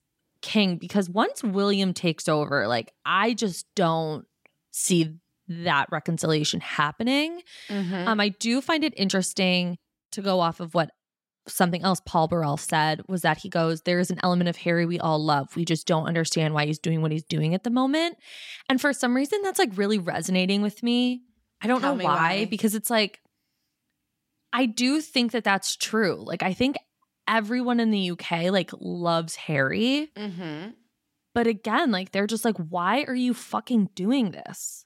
king, because once William takes over, like, I just don't see that reconciliation happening mm-hmm. um i do find it interesting to go off of what something else paul burrell said was that he goes there is an element of harry we all love we just don't understand why he's doing what he's doing at the moment and for some reason that's like really resonating with me i don't Tell know me, why, why because it's like i do think that that's true like i think everyone in the uk like loves harry mm-hmm. but again like they're just like why are you fucking doing this